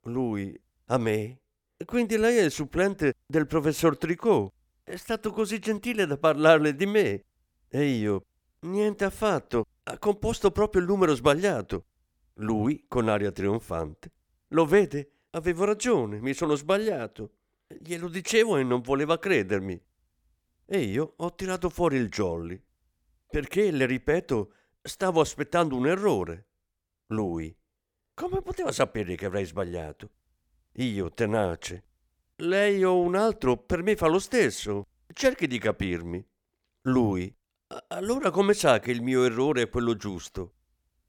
Lui, a me? Quindi lei è il supplente del professor Tricot. È stato così gentile da parlarle di me. E io, niente affatto, ha composto proprio il numero sbagliato. Lui, con aria trionfante, lo vede? Avevo ragione, mi sono sbagliato. Glielo dicevo e non voleva credermi. E io ho tirato fuori il Jolly. Perché, le ripeto, stavo aspettando un errore. Lui. Come poteva sapere che avrei sbagliato? Io, tenace. Lei o un altro per me fa lo stesso. Cerchi di capirmi. Lui. A- allora come sa che il mio errore è quello giusto?